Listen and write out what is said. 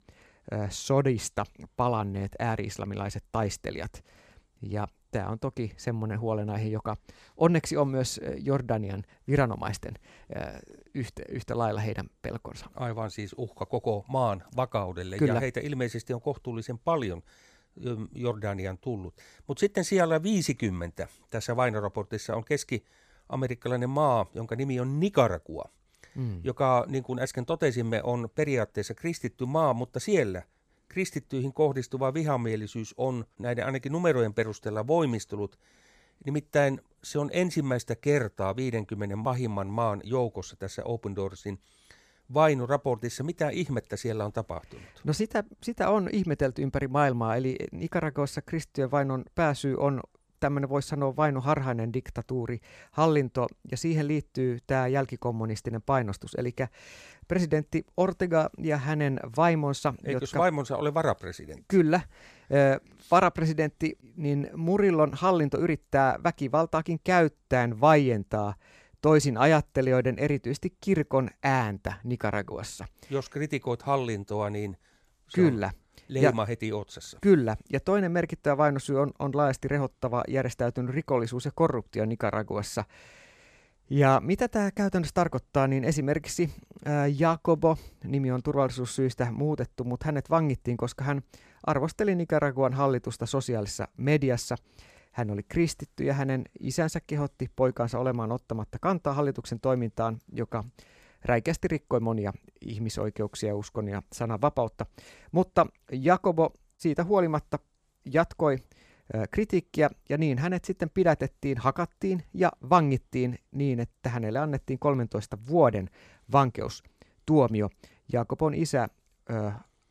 ä, sodista palanneet ääri-islamilaiset taistelijat. Ja Tämä on toki sellainen huolenaihe, joka onneksi on myös Jordanian viranomaisten yhtä, yhtä lailla heidän pelkonsa. Aivan siis uhka koko maan vakaudelle. Kyllä. Ja heitä ilmeisesti on kohtuullisen paljon Jordanian tullut. Mutta sitten siellä 50 tässä Vainaraportissa on keski keskiamerikkalainen maa, jonka nimi on Nicaragua, mm. joka niin kuin äsken totesimme on periaatteessa kristitty maa, mutta siellä, Kristittyihin kohdistuva vihamielisyys on näiden ainakin numerojen perusteella voimistunut. Nimittäin se on ensimmäistä kertaa 50 mahimman maan joukossa tässä Open Doorsin raportissa, Mitä ihmettä siellä on tapahtunut? No sitä, sitä on ihmetelty ympäri maailmaa. Eli ikaragoissa kristittyjen vainon pääsy on tämmöinen voisi sanoa vain harhainen diktatuuri, hallinto, ja siihen liittyy tämä jälkikommunistinen painostus. Eli presidentti Ortega ja hänen vaimonsa. Eli vaimonsa oli varapresidentti. Kyllä. Varapresidentti, niin Murillon hallinto yrittää väkivaltaakin käyttäen vaientaa toisin ajattelijoiden, erityisesti kirkon ääntä Nicaraguassa. Jos kritikoit hallintoa, niin. Kyllä. On... Leima heti otsassa. Kyllä. Ja toinen merkittävä vainosyy on, on laajasti rehottava järjestäytynyt rikollisuus ja korruptio Nicaraguassa. Ja mitä tämä käytännössä tarkoittaa? Niin esimerkiksi äh, Jakobo, nimi on turvallisuussyistä muutettu, mutta hänet vangittiin, koska hän arvosteli Nicaraguan hallitusta sosiaalisessa mediassa. Hän oli kristitty ja hänen isänsä kehotti poikaansa olemaan ottamatta kantaa hallituksen toimintaan, joka räikeästi rikkoi monia ihmisoikeuksia, uskon ja sanan vapautta, Mutta Jakobo siitä huolimatta jatkoi äh, kritiikkiä ja niin hänet sitten pidätettiin, hakattiin ja vangittiin niin, että hänelle annettiin 13 vuoden vankeustuomio. Jakobon isä